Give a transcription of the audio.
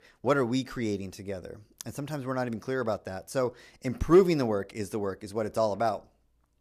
What are we creating together? And sometimes we're not even clear about that. So, improving the work is the work, is what it's all about.